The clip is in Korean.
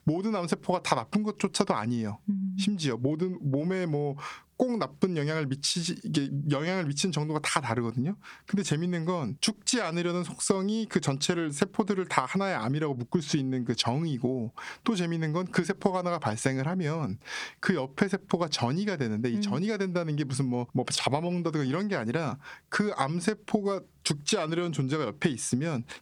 모든 암세포가 다 나쁜 것조차도 아니에요. 음. 심지어 모든 몸에 뭐꼭 나쁜 영향을 미치지, 이게 영향을 미치는 정도가 다 다르거든요. 근데 재밌는 건 죽지 않으려는 속성이 그 전체를 세포들을 다 하나의 암이라고 묶을 수 있는 그 정의고 또 재밌는 건그 세포가 하나가 발생을 하면 그 옆에 세포가 전이가 되는데 이 전이가 된다는 게 무슨 뭐, 뭐 잡아먹는다든가 이런 게 아니라 그 암세포가 죽지 않으려는 존재가 옆에 있으면